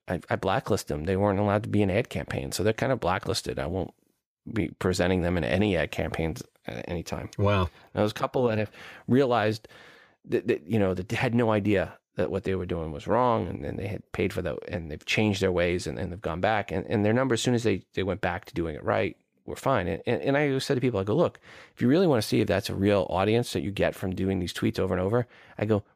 i, I blacklist them they weren't allowed to be in ad campaigns so they're kind of blacklisted i won't be presenting them in any ad campaigns at any time wow now, there's a couple that have realized that, that you know that they had no idea that what they were doing was wrong and then they had paid for that and they've changed their ways and, and they've gone back. And, and their numbers, as soon as they, they went back to doing it right, were fine. And, and, and I always said to people, I go, look, if you really want to see if that's a real audience that you get from doing these tweets over and over, I go,